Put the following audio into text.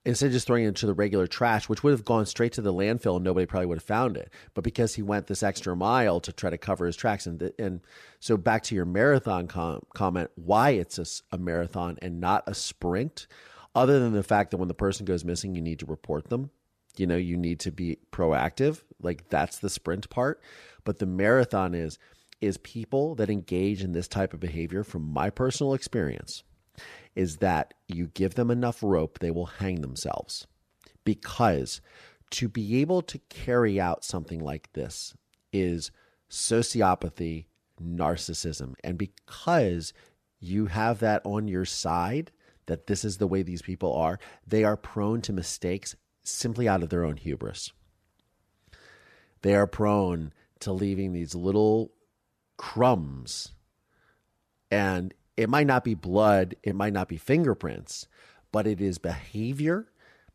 instead of just throwing it into the regular trash, which would have gone straight to the landfill and nobody probably would have found it, but because he went this extra mile to try to cover his tracks and the, and so back to your marathon com- comment, why it's a, a marathon and not a sprint, other than the fact that when the person goes missing, you need to report them, you know, you need to be proactive, like that's the sprint part, but the marathon is. Is people that engage in this type of behavior, from my personal experience, is that you give them enough rope, they will hang themselves. Because to be able to carry out something like this is sociopathy, narcissism. And because you have that on your side, that this is the way these people are, they are prone to mistakes simply out of their own hubris. They are prone to leaving these little crumbs and it might not be blood it might not be fingerprints but it is behavior